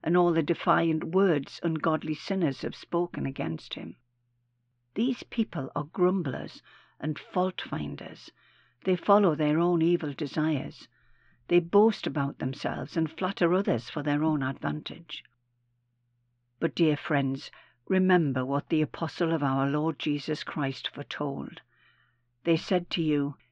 and all the defiant words ungodly sinners have spoken against him. These people are grumblers and fault finders, they follow their own evil desires. They boast about themselves and flatter others for their own advantage. But, dear friends, remember what the apostle of our Lord Jesus Christ foretold. They said to you,